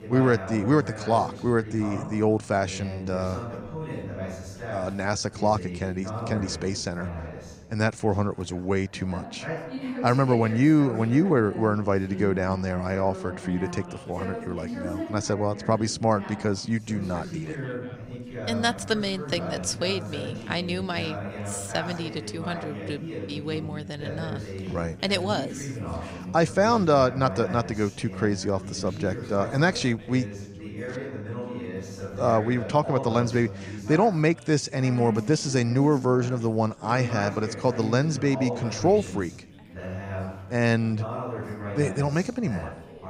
We were at the we were at the clock. We were at the the old fashioned uh, uh, NASA clock at Kennedy Kennedy Space Center, and that 400 was way too much. I remember when you when you were were invited to go down there, I offered for you to take the 400. And you were like, no. And I said, well, it's probably smart because you do not need it and that's the main thing that swayed me i knew my 70 to 200 would be way more than enough right and it was i found uh, not to not to go too crazy off the subject uh, and actually we uh, we were talking about the lens baby they don't make this anymore but this is a newer version of the one i had but it's called the lens baby control freak and they, they don't make them anymore